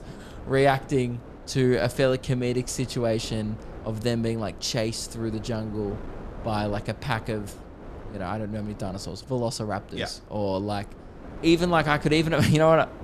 reacting to a fairly comedic situation of them being like chased through the jungle by like a pack of, you know, I don't know many dinosaurs, velociraptors. Yeah. Or like, even like, I could even, you know what? I,